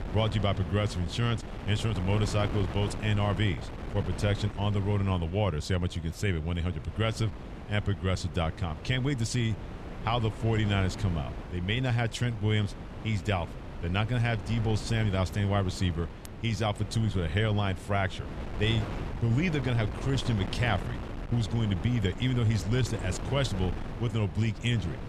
brought to you by Progressive Insurance, insurance of motorcycles, boats, and RVs for protection on the road and on the water. See how much you can save at 1 800 Progressive and Progressive.com. Can't wait to see how the 49ers come out. They may not have Trent Williams. He's doubtful. They're not going to have Debo Samuel, the outstanding wide receiver. He's out for two weeks with a hairline fracture. They. Believe they're going to have Christian McCaffrey, who's going to be there, even though he's listed as questionable with an oblique injury.